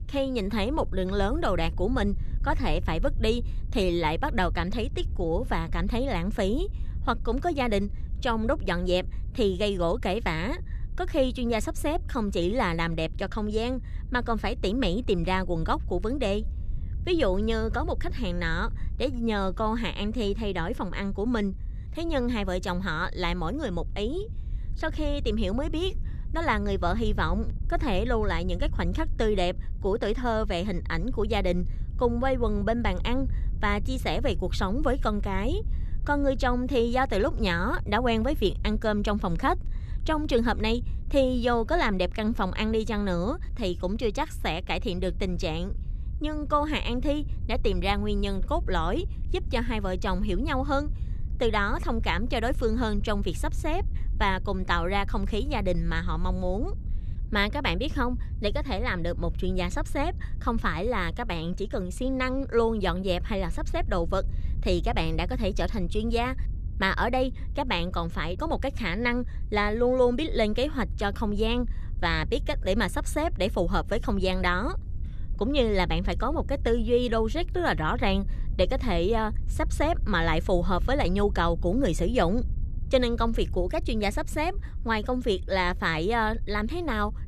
khi nhìn thấy một lượng lớn đồ đạc của mình có thể phải vứt đi thì lại bắt đầu cảm thấy tiếc của và cảm thấy lãng phí hoặc cũng có gia đình trong lúc dọn dẹp thì gây gỗ cãi vã. Có khi chuyên gia sắp xếp không chỉ là làm đẹp cho không gian mà còn phải tỉ mỉ tìm ra nguồn gốc của vấn đề. Ví dụ như có một khách hàng nọ để nhờ cô Hà An Thi thay đổi phòng ăn của mình. Thế nhưng hai vợ chồng họ lại mỗi người một ý. Sau khi tìm hiểu mới biết, đó là người vợ hy vọng có thể lưu lại những cái khoảnh khắc tươi đẹp của tuổi thơ về hình ảnh của gia đình cùng quay quần bên bàn ăn và chia sẻ về cuộc sống với con cái còn người chồng thì do từ lúc nhỏ đã quen với việc ăn cơm trong phòng khách trong trường hợp này thì dù có làm đẹp căn phòng ăn đi chăng nữa thì cũng chưa chắc sẽ cải thiện được tình trạng nhưng cô hà an thi đã tìm ra nguyên nhân cốt lõi giúp cho hai vợ chồng hiểu nhau hơn từ đó thông cảm cho đối phương hơn trong việc sắp xếp và cùng tạo ra không khí gia đình mà họ mong muốn mà các bạn biết không, để có thể làm được một chuyên gia sắp xếp, không phải là các bạn chỉ cần siêng năng luôn dọn dẹp hay là sắp xếp đồ vật thì các bạn đã có thể trở thành chuyên gia. Mà ở đây các bạn còn phải có một cái khả năng là luôn luôn biết lên kế hoạch cho không gian và biết cách để mà sắp xếp để phù hợp với không gian đó. Cũng như là bạn phải có một cái tư duy logic rất là rõ ràng để có thể uh, sắp xếp mà lại phù hợp với lại nhu cầu của người sử dụng. Cho nên công việc của các chuyên gia sắp xếp ngoài công việc là phải làm thế nào